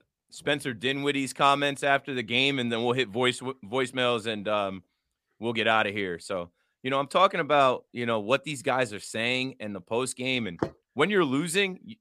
Spencer Dinwiddie's comments after the game, and then we'll hit voice voicemails, and um, we'll get out of here. So, you know, I'm talking about you know what these guys are saying in the post game, and when you're losing,